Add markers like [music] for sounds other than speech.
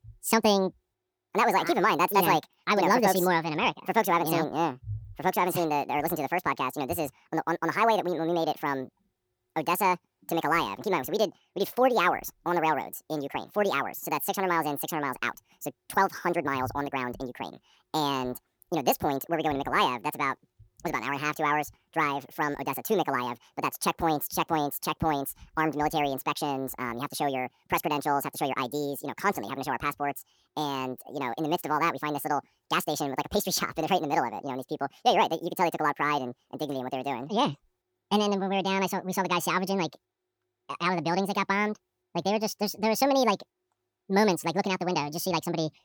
something, and that was like uh, keep in mind, that's that's you know, like. I would you know, love to folks, see more of in America. For folks who haven't you know? seen, yeah, for folks who haven't [laughs] seen the, the or listened to the first podcast, you know, this is on the on on the highway that we when we made it from Odessa to Mykolaiv. and keep in mind, so we did we did forty hours on the railroads in Ukraine, forty hours, so that's six hundred miles in, six hundred miles out, so twelve hundred miles on the ground in Ukraine, and you know this point where we go into mikolayev that's about was about an hour and a half two hours drive from odessa to mikolayev but that's checkpoints checkpoints checkpoints armed military inspections um, you have to show your press credentials have to show your ids you know constantly having to show our passports and you know in the midst of all that we find this little Gas station with like a pastry shop, and they're right in the middle of it, you know. And these people, yeah, you're right. They, you could tell they took a lot of pride and, and dignity in what they were doing. Yeah. And then when we were down, I saw, we saw the guys salvaging like out of the buildings that got bombed. Like they were just, there's, there were so many like moments, like looking out the window, just see like somebody